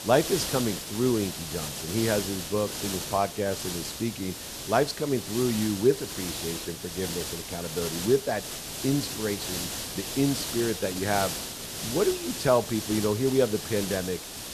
life is coming through inky johnson he has his books and his podcasts and his speaking life's coming through you with appreciation forgiveness and accountability with that inspiration the in spirit that you have what do you tell people you know here we have the pandemic uh,